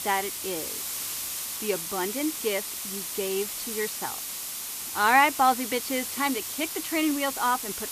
that it is. The abundant gift you gave to yourself. All right, ballsy bitches, time to kick the training wheels off and put